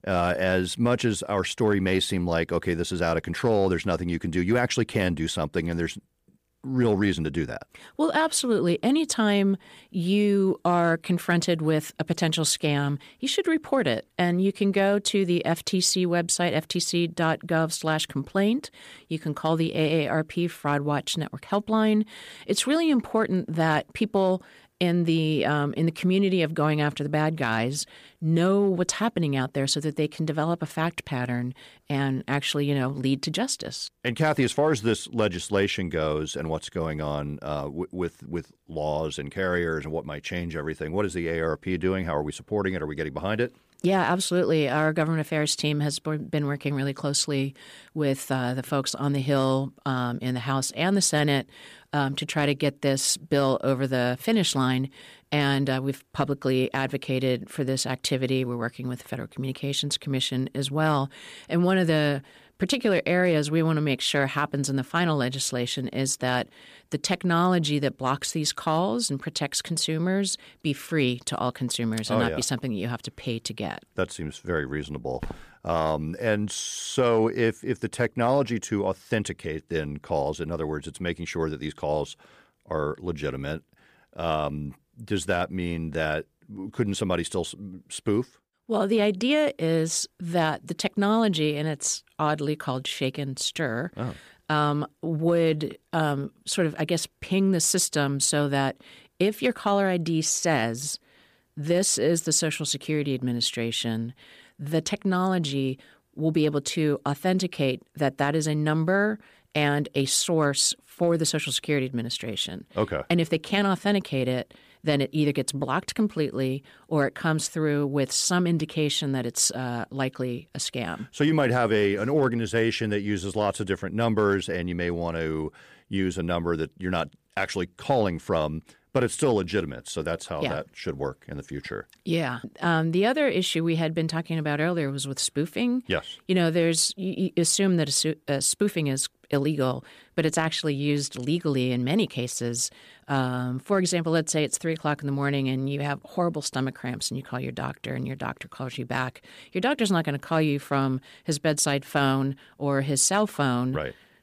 uh, as much as our story may seem like okay this is out of control there's nothing you can do you actually can do something and there's real reason to do that well absolutely anytime you are confronted with a potential scam you should report it and you can go to the ftc website ftc.gov slash complaint you can call the aarp fraud watch network helpline it's really important that people in the um, in the community of going after the bad guys, know what's happening out there so that they can develop a fact pattern and actually, you know, lead to justice. And Kathy, as far as this legislation goes and what's going on uh, with with laws and carriers and what might change everything, what is the ARP doing? How are we supporting it? Are we getting behind it? Yeah, absolutely. Our government affairs team has been working really closely with uh, the folks on the Hill um, in the House and the Senate um, to try to get this bill over the finish line. And uh, we've publicly advocated for this activity. We're working with the Federal Communications Commission as well. And one of the Particular areas we want to make sure happens in the final legislation is that the technology that blocks these calls and protects consumers be free to all consumers and oh, not yeah. be something that you have to pay to get. That seems very reasonable. Um, and so, if if the technology to authenticate then calls, in other words, it's making sure that these calls are legitimate. Um, does that mean that couldn't somebody still spoof? Well, the idea is that the technology, and it's oddly called shake and stir, oh. um, would um, sort of, I guess, ping the system so that if your caller ID says this is the Social Security Administration, the technology will be able to authenticate that that is a number and a source for the Social Security Administration. Okay. And if they can't authenticate it, then it either gets blocked completely or it comes through with some indication that it's uh, likely a scam. So you might have a an organization that uses lots of different numbers, and you may want to use a number that you're not actually calling from, but it's still legitimate. So that's how yeah. that should work in the future. Yeah. Um, the other issue we had been talking about earlier was with spoofing. Yes. You know, there's you assume that a, su- a spoofing is illegal, but it's actually used legally in many cases um, for example, let's say it's three o'clock in the morning and you have horrible stomach cramps and you call your doctor and your doctor calls you back. your doctor's not going to call you from his bedside phone or his cell phone